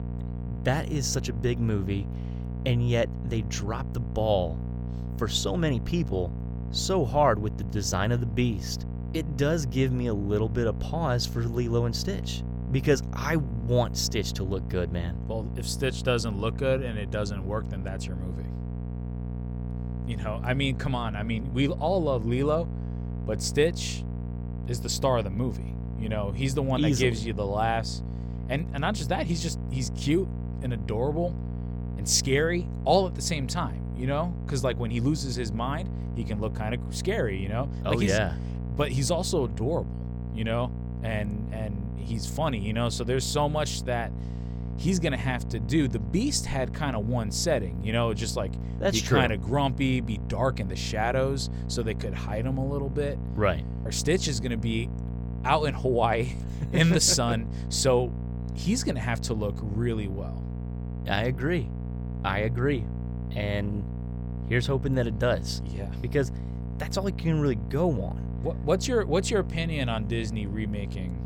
that is such a big movie, and yet they drop the ball for so many people, so hard with the design of the Beast, it does give me a little bit of pause for Lilo and Stitch, because I want Stitch to look good, man. Well, if Stitch doesn't look good and it doesn't work, then that's your movie. You know, I mean, come on, I mean, we all love Lilo, but Stitch is the star of the movie. You know, he's the one Easily. that gives you the laughs. And, and not just that, he's just, he's cute and adorable, and scary, all at the same time, you know. Because like when he loses his mind, he can look kind of scary, you know. Oh like he's, yeah. But he's also adorable, you know, and and he's funny, you know. So there's so much that he's gonna have to do. The Beast had kind of one setting, you know, just like That's be kind of grumpy, be dark in the shadows, so they could hide him a little bit. Right. Our Stitch is gonna be out in Hawaii in the sun, so he's gonna have to look really well. I agree. I agree. And here's hoping that it does. Yeah. Because that's all it can really go on. What, what's your what's your opinion on Disney remaking